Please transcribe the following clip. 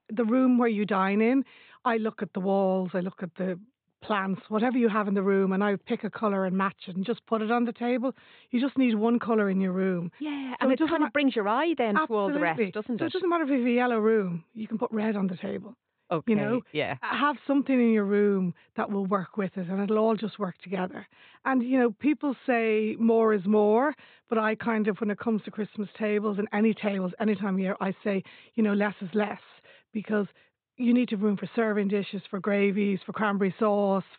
the room where you dine in. I look at the walls, I look at the plants, whatever you have in the room, and I would pick a color and match it and just put it on the table. You just need one color in your room, yeah. So and it, it kind of ma- brings your eye then Absolutely. to all the rest, doesn't so it? So it doesn't matter if you have a yellow room, you can put red on the table. Okay. You know, yeah. Have something in your room that will work with it and it'll all just work together. And you know, people say more is more, but I kind of when it comes to Christmas tables and any tables, any time of year, I say, you know, less is less because you need to have room for serving dishes for gravies for cranberry sauce